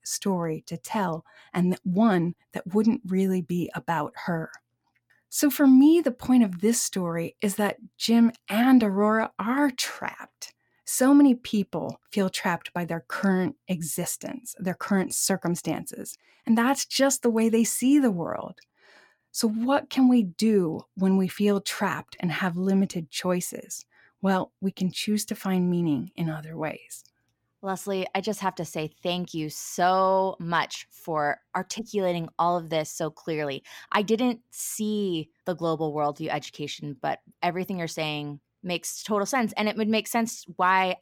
story to tell and one that wouldn't really be about her. So for me, the point of this story is that Jim and Aurora are trapped. So many people feel trapped by their current existence, their current circumstances, and that's just the way they see the world. So, what can we do when we feel trapped and have limited choices? Well, we can choose to find meaning in other ways. Leslie, I just have to say thank you so much for articulating all of this so clearly. I didn't see the global worldview education, but everything you're saying. Makes total sense. And it would make sense why